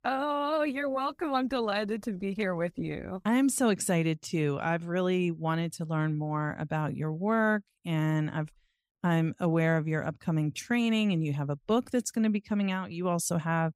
Oh, you're welcome. I'm delighted to be here with you. I'm so excited too. I've really wanted to learn more about your work and I've I'm aware of your upcoming training and you have a book that's going to be coming out. You also have